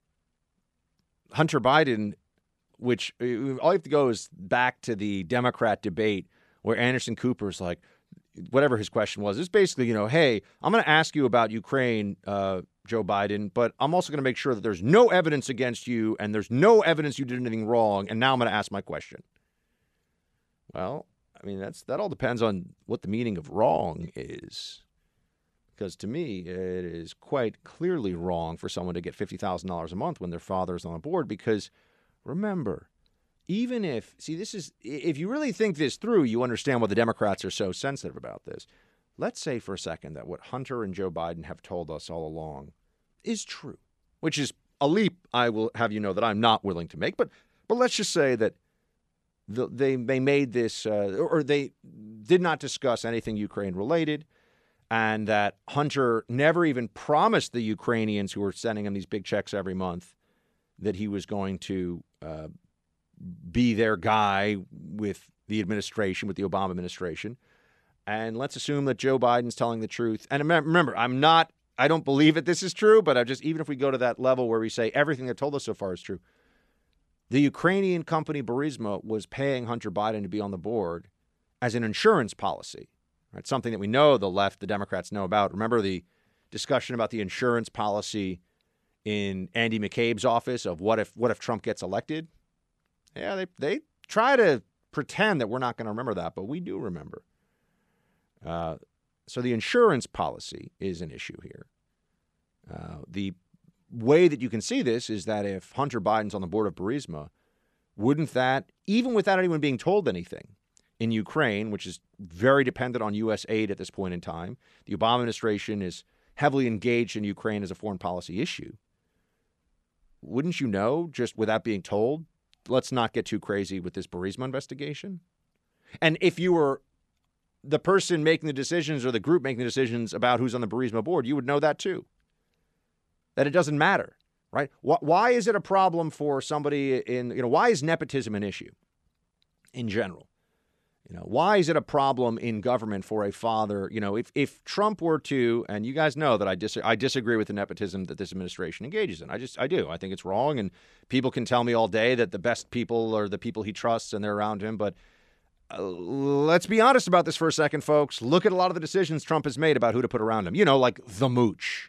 Hunter Biden, which all you have to go is back to the Democrat debate where Anderson Cooper's like whatever his question was, it's basically, you know, hey, I'm gonna ask you about Ukraine, uh, Joe Biden but I'm also going to make sure that there's no evidence against you and there's no evidence you did anything wrong and now I'm going to ask my question. Well, I mean that's that all depends on what the meaning of wrong is. Because to me it is quite clearly wrong for someone to get $50,000 a month when their father is on board because remember even if see this is if you really think this through you understand what the democrats are so sensitive about this. Let's say for a second that what Hunter and Joe Biden have told us all along is true, which is a leap. I will have you know that I'm not willing to make. But but let's just say that the, they they made this, uh, or they did not discuss anything Ukraine related, and that Hunter never even promised the Ukrainians who were sending him these big checks every month that he was going to uh, be their guy with the administration, with the Obama administration. And let's assume that Joe Biden's telling the truth. And remember, I'm not. I don't believe that this is true, but I just, even if we go to that level where we say everything that told us so far is true, the Ukrainian company Burisma was paying Hunter Biden to be on the board as an insurance policy, right? Something that we know the left, the Democrats know about. Remember the discussion about the insurance policy in Andy McCabe's office of what if, what if Trump gets elected? Yeah, they, they try to pretend that we're not going to remember that, but we do remember, uh, so, the insurance policy is an issue here. Uh, the way that you can see this is that if Hunter Biden's on the board of Burisma, wouldn't that, even without anyone being told anything in Ukraine, which is very dependent on U.S. aid at this point in time, the Obama administration is heavily engaged in Ukraine as a foreign policy issue, wouldn't you know just without being told, let's not get too crazy with this Burisma investigation? And if you were. The person making the decisions, or the group making the decisions about who's on the Burisma board, you would know that too. That it doesn't matter, right? Wh- why is it a problem for somebody in? You know, why is nepotism an issue in general? You know, why is it a problem in government for a father? You know, if if Trump were to, and you guys know that I dis- I disagree with the nepotism that this administration engages in. I just I do. I think it's wrong, and people can tell me all day that the best people are the people he trusts and they're around him, but. Uh, let's be honest about this for a second, folks. Look at a lot of the decisions Trump has made about who to put around him. You know, like the mooch.